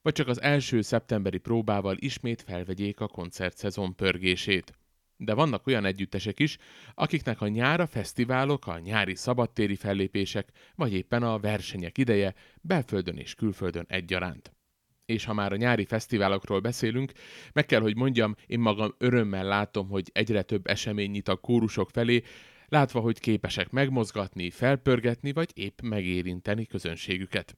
vagy csak az első szeptemberi próbával ismét felvegyék a koncertszezon pörgését de vannak olyan együttesek is, akiknek a nyára fesztiválok, a nyári szabadtéri fellépések, vagy éppen a versenyek ideje belföldön és külföldön egyaránt. És ha már a nyári fesztiválokról beszélünk, meg kell, hogy mondjam, én magam örömmel látom, hogy egyre több esemény nyit a kórusok felé, látva, hogy képesek megmozgatni, felpörgetni, vagy épp megérinteni közönségüket.